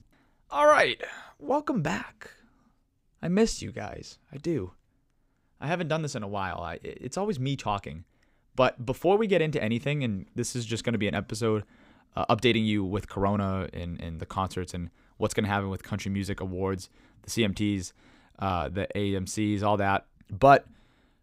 All right. Welcome back. I miss you guys. I do. I haven't done this in a while. I it's always me talking. But before we get into anything and this is just going to be an episode uh, updating you with Corona and in the concerts and What's going to happen with Country Music Awards, the CMTs, uh, the AMCs, all that. But